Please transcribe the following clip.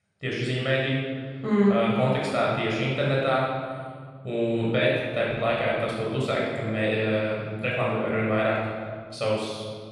tieši ziņu mediju mm. kontekstā, tieši internetā. Un, bet tāpat laikā ir tas, ko tu uzsēmi, ka mēdījā uh, tirāž vien vairāk